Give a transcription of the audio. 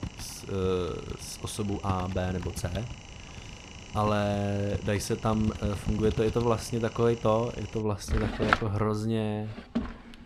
s, s osobou A, B nebo C, ale dají se tam, funguje to, je to vlastně takové to, je to vlastně takový jako hrozně